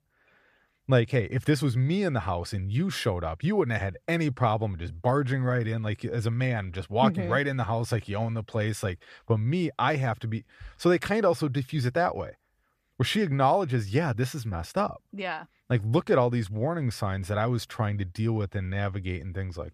like hey if this was me in the house and you showed up you wouldn't have had any problem just barging right in like as a man just walking mm-hmm. right in the house like you own the place like but me I have to be so they kind of also diffuse it that way. She acknowledges, yeah, this is messed up. Yeah. Like, look at all these warning signs that I was trying to deal with and navigate and things